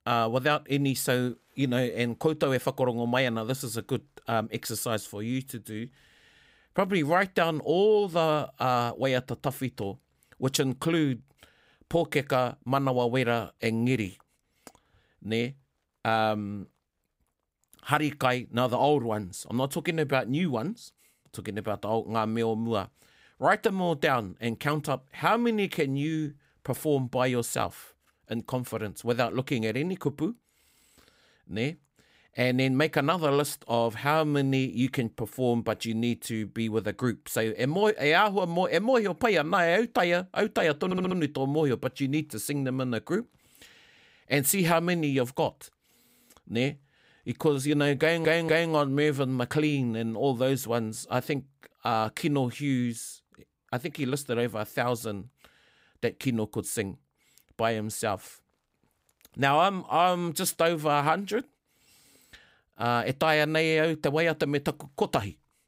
uh, without any, so, you know, and koutou e mai ana, this is a good um, exercise for you to do. Probably write down all the uh, wayata tawhito, which include pōkeka, manawawera, and e ngiri. Ne? Um, harikai, now the old ones, I'm not talking about new ones, I'm talking about the old, ngā me o mua. Write them all down and count up how many can you perform by yourself in confidence without looking at any kupu, nē, and then make another list of how many you can perform but you need to be with a group. So e āhua, mo, e mohio pai ana, e ōtai a, ōtai a tonu tō moho, but you need to sing them in a group and see how many you've got, nē, Because, you know, going on Mervyn McLean and all those ones, I think uh, Kino Hughes, I think he listed over a thousand that Kino could sing by himself. Now, I'm I'm just over a hundred. Uh,